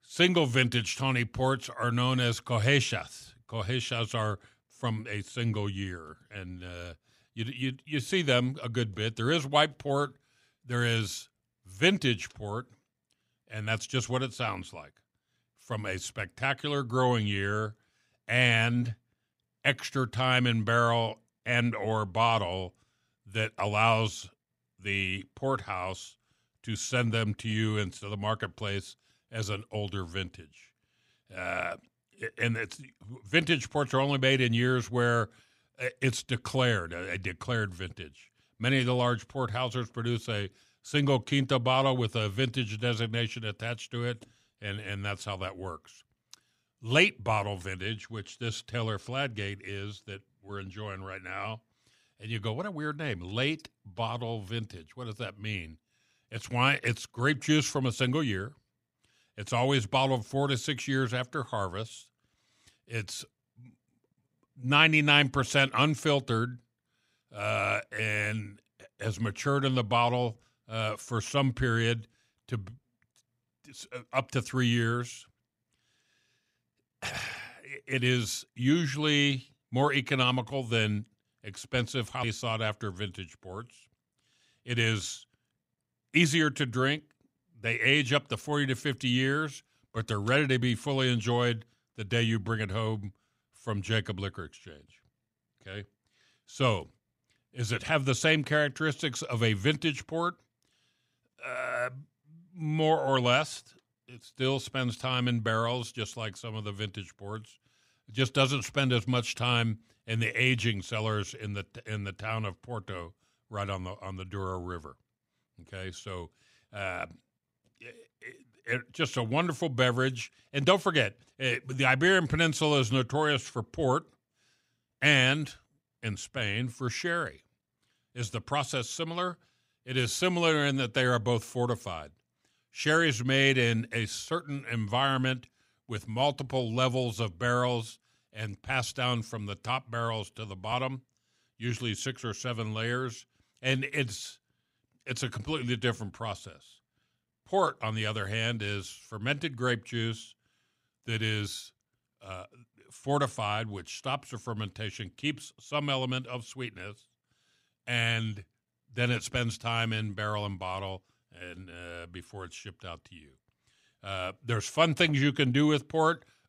single vintage Tony ports are known as cohechas. cohechas are from a single year and uh, you, you, you see them a good bit. there is white port. there is vintage port. and that's just what it sounds like. from a spectacular growing year and extra time in barrel and or bottle that allows the porthouse to send them to you into the marketplace as an older vintage. Uh, and it's, vintage ports are only made in years where it's declared, a declared vintage. Many of the large porthousers produce a single quinta bottle with a vintage designation attached to it, and, and that's how that works. Late bottle vintage, which this Taylor Fladgate is that we're enjoying right now, and you go what a weird name late bottle vintage what does that mean it's wine it's grape juice from a single year it's always bottled four to six years after harvest it's 99% unfiltered uh, and has matured in the bottle uh, for some period to uh, up to three years it is usually more economical than Expensive, highly sought after vintage ports. It is easier to drink. They age up to 40 to 50 years, but they're ready to be fully enjoyed the day you bring it home from Jacob Liquor Exchange. Okay? So, does it have the same characteristics of a vintage port? Uh, more or less. It still spends time in barrels, just like some of the vintage ports, it just doesn't spend as much time. In the aging cellars in the in the town of Porto, right on the on the Douro River, okay. So, uh, it, it, just a wonderful beverage. And don't forget, it, the Iberian Peninsula is notorious for port, and in Spain for sherry. Is the process similar? It is similar in that they are both fortified. Sherry is made in a certain environment with multiple levels of barrels. And passed down from the top barrels to the bottom, usually six or seven layers, and it's it's a completely different process. Port, on the other hand, is fermented grape juice that is uh, fortified, which stops the fermentation, keeps some element of sweetness, and then it spends time in barrel and bottle, and uh, before it's shipped out to you. Uh, there's fun things you can do with port.